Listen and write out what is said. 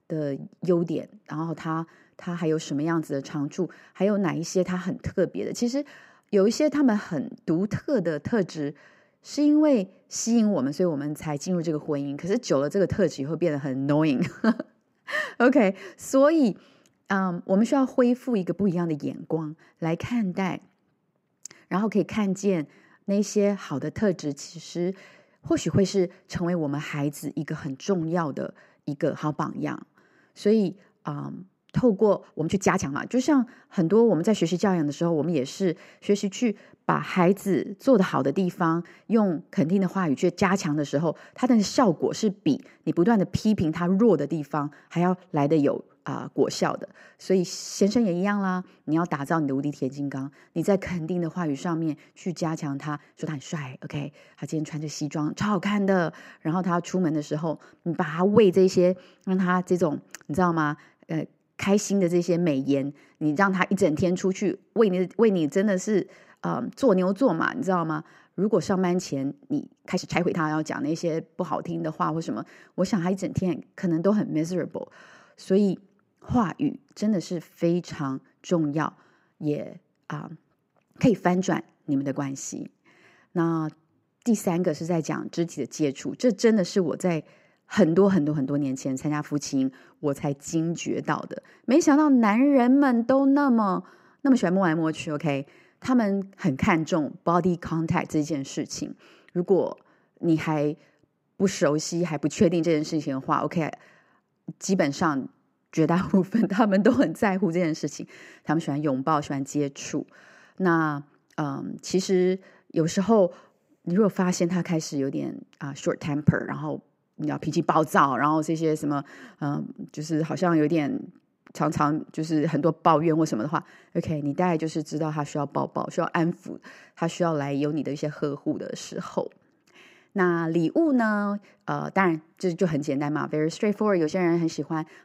的优点，然后他他还有什么样子的长处，还有哪一些他很特别的。其实有一些他们很独特的特质，是因为吸引我们，所以我们才进入这个婚姻。可是久了，这个特质会变得很 annoying。OK，所以。嗯、um,，我们需要恢复一个不一样的眼光来看待，然后可以看见那些好的特质，其实或许会是成为我们孩子一个很重要的一个好榜样。所以啊，um, 透过我们去加强嘛，就像很多我们在学习教养的时候，我们也是学习去把孩子做的好的地方用肯定的话语去加强的时候，它的效果是比你不断的批评他弱的地方还要来的有。啊、呃，果效的，所以先生也一样啦。你要打造你的无敌铁金刚，你在肯定的话语上面去加强他，说他很帅，OK？他今天穿着西装，超好看的。然后他要出门的时候，你把他喂这些，让他这种你知道吗？呃，开心的这些美颜，你让他一整天出去为你为你真的是啊、呃、做牛做马，你知道吗？如果上班前你开始拆毁他，然后讲那些不好听的话或什么，我想他一整天可能都很 miserable。所以，话语真的是非常重要，也啊、嗯、可以翻转你们的关系。那第三个是在讲肢体的接触，这真的是我在很多很多很多年前参加父妻我才惊觉到的。没想到男人们都那么那么喜欢摸来摸去，OK？他们很看重 body contact 这件事情。如果你还不熟悉，还不确定这件事情的话，OK，基本上。绝大部分他们都很在乎这件事情，他们喜欢拥抱，喜欢接触。那嗯，其实有时候你如果发现他开始有点啊、呃、short temper，然后你要脾气暴躁，然后这些什么嗯，就是好像有点常常就是很多抱怨或什么的话，OK，你大概就是知道他需要抱抱，需要安抚，他需要来有你的一些呵护的时候。那礼物呢？呃，当然就是就很简单嘛，very straightforward。有些人很喜欢